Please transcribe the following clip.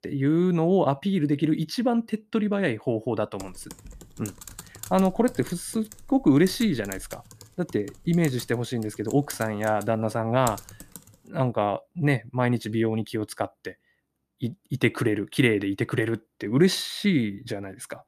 ていうのをアピールできる一番手っ取り早い方法だと思うんです。うん。あの、これってすっごく嬉しいじゃないですか。だってイメージしてほしいんですけど、奥さんや旦那さんがなんかね、毎日美容に気を使っていてくれる、綺麗でいてくれるって嬉しいじゃないですか